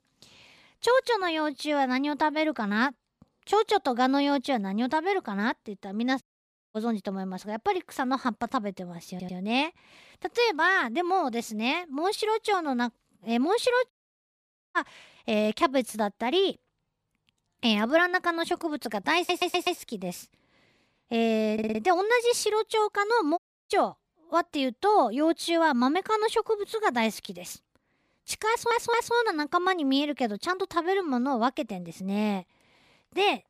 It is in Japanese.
蝶々の幼虫は何を食べるかな蝶々とガの幼虫は何を食べるかなって言ったら皆さご存知と思いますがやっぱり草の葉っぱ食べてますよね例えばでもですねモンシロチョ、えー、キャベツだったりアブラナの植物が大好きです。えー、で、同じ白ウ科のモチョウはっていうと、幼虫は豆科の植物が大好きです。近そうな仲間に見えるけど、ちゃんと食べるものを分けてんですね。で